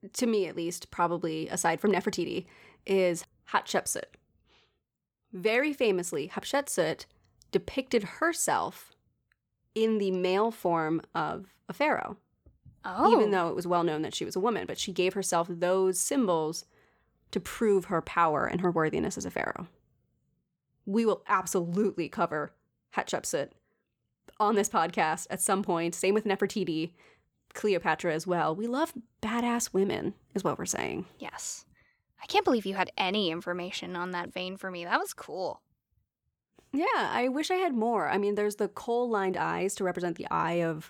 to me at least, probably aside from Nefertiti, is hatshepsut very famously hatshepsut depicted herself in the male form of a pharaoh oh. even though it was well known that she was a woman but she gave herself those symbols to prove her power and her worthiness as a pharaoh we will absolutely cover hatshepsut on this podcast at some point same with nefertiti cleopatra as well we love badass women is what we're saying yes I can't believe you had any information on that vein for me. That was cool. Yeah, I wish I had more. I mean, there's the coal lined eyes to represent the eye of